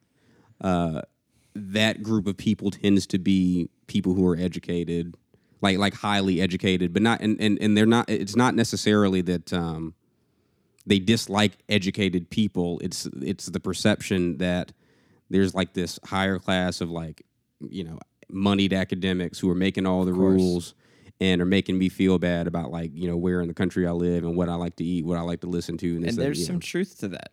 uh that group of people tends to be people who are educated like like highly educated but not and, and and they're not it's not necessarily that um they dislike educated people it's it's the perception that there's like this higher class of like you know moneyed academics who are making all the rules and are making me feel bad about like you know where in the country i live and what i like to eat what i like to listen to and, this and thing. there's yeah. some truth to that